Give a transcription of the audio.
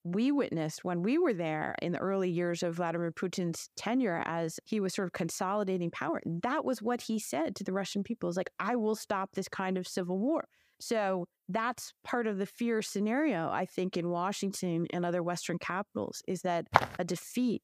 we witnessed when we were there in the early years of Vladimir Putin's tenure as he was sort of consolidating power that was what he said to the russian people is like i will stop this kind of civil war so that's part of the fear scenario i think in washington and other western capitals is that a defeat